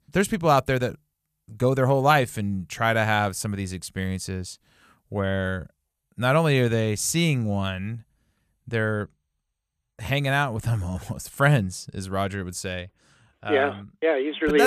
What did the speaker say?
There's people out there that go their whole life and try to have some of these experiences, where not only are they seeing one, they're hanging out with them almost friends, as Roger would say. Yeah, um, yeah,